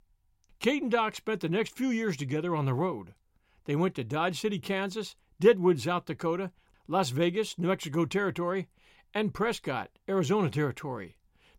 Kate and Doc spent the next few years together on the road. They went to Dodge City, Kansas, Deadwood, South Dakota. Las Vegas, New Mexico Territory, and Prescott, Arizona Territory.